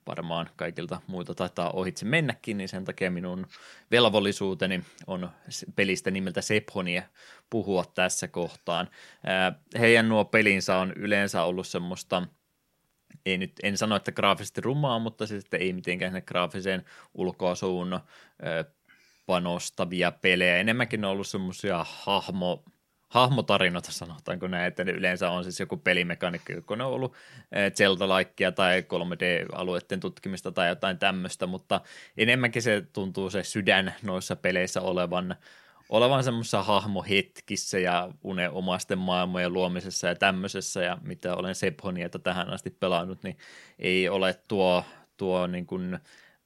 varmaan kaikilta muilta taitaa ohitse mennäkin, niin sen takia minun velvollisuuteni on pelistä nimeltä Sephonia puhua tässä kohtaan. Heidän nuo pelinsä on yleensä ollut semmoista, ei nyt, en sano, että graafisesti rumaa, mutta se sitten ei mitenkään graafiseen ulkoasuun panostavia pelejä. Enemmänkin on ollut semmoisia hahmo, hahmotarinoita, sanotaanko näin, että yleensä on siis joku pelimekaniikka, kun ne on ollut zeltalaikkia tai 3D-alueiden tutkimista tai jotain tämmöistä, mutta enemmänkin se tuntuu se sydän noissa peleissä olevan, olevan semmoisessa hahmohetkissä ja omaisten maailmojen luomisessa ja tämmöisessä, ja mitä olen Sebhonieta tähän asti pelannut, niin ei ole tuo, tuo niin kuin,